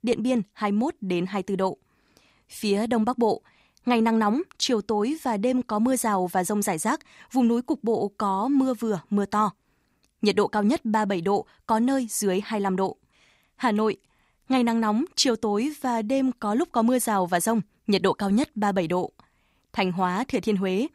Điện Biên 21 đến 24 độ. Phía Đông Bắc Bộ, ngày nắng nóng, chiều tối và đêm có mưa rào và rông rải rác, vùng núi cục bộ có mưa vừa, mưa to. Nhiệt độ cao nhất 37 độ, có nơi dưới 25 độ. Hà Nội, Ngày nắng nóng, chiều tối và đêm có lúc có mưa rào và rông, nhiệt độ cao nhất 37 độ. Thành Hóa, Thừa Thiên Huế,